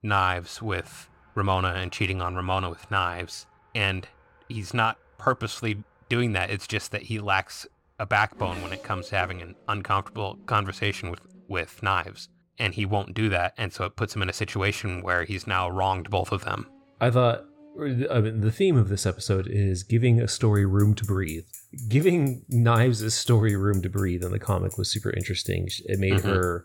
knives with Ramona and cheating on Ramona with knives. And he's not purposely doing that. It's just that he lacks a backbone when it comes to having an uncomfortable conversation with, with knives. and he won't do that. and so it puts him in a situation where he's now wronged both of them. I thought I mean the theme of this episode is giving a story room to breathe. Giving Knives' a story room to breathe in the comic was super interesting. It made uh-huh. her,